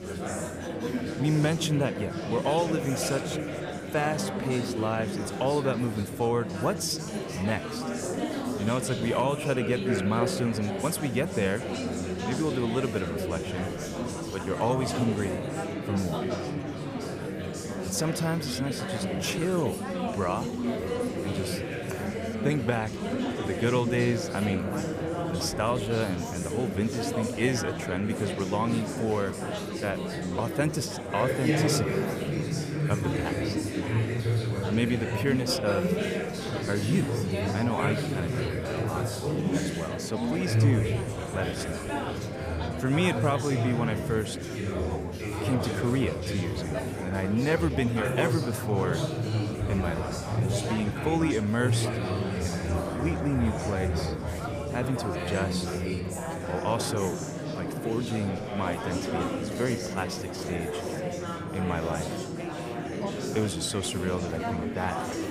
we mentioned that, yeah, we're all living such fast paced lives. It's all about moving forward. What's next? You know, it's like we all try to get these milestones, and once we get there, maybe we'll do a little bit of reflection, but you're always hungry for more. But sometimes it's nice to just chill, brah. And just think back to the good old days. I mean, nostalgia and, and the whole vintage thing is a trend because we're longing for that authentic authenticity of the past, or maybe the pureness of our youth. I know I kind of deal with that a lot as well. So please do let us know. For me, it'd probably be when I first came to Korea two years ago, and I'd never been here ever before in my life and just being fully immersed in a completely new place, having to adjust while also like forging my identity at this very plastic stage in my life. It was just so surreal that I think that